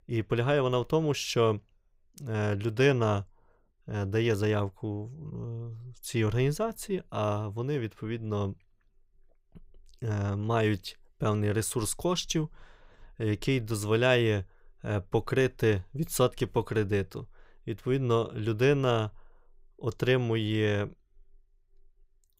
І полягає вона в тому, що людина дає заявку в цій організації, а вони відповідно. Мають певний ресурс коштів, який дозволяє покрити відсотки по кредиту. Відповідно, людина отримує